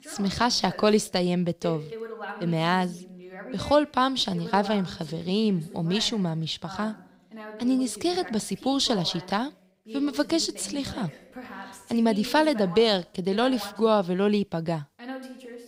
שמחה שהכל הסתיים בטוב, ומאז, בכל פעם שאני רבה עם חברים או מישהו מהמשפחה, אני נזכרת בסיפור של השיטה ומבקשת סליחה. אני מעדיפה לדבר כדי לא לפגוע ולא להיפגע.